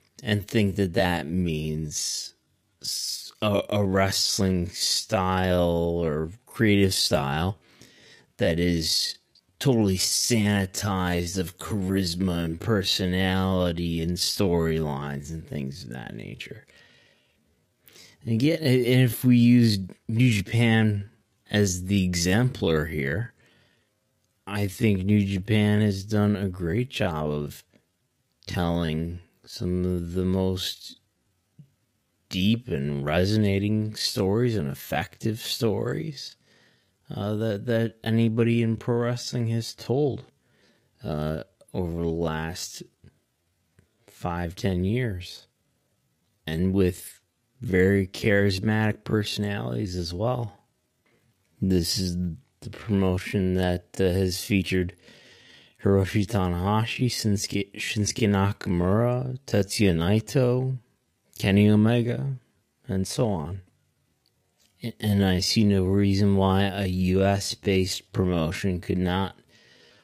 and think that that means a, a wrestling style or creative style that is totally sanitized of charisma and personality and storylines and things of that nature. And again, if we use New Japan as the exemplar here, I think New Japan has done a great job of telling some of the most Deep and resonating stories, and effective stories uh, that, that anybody in pro wrestling has told uh, over the last five, ten years, and with very charismatic personalities as well. This is the promotion that uh, has featured Hiroshi Tanahashi, Shinsuke, Shinsuke Nakamura, Tetsuya Naito, Kenny Omega, and so on. And I see no reason why a U.S. based promotion could not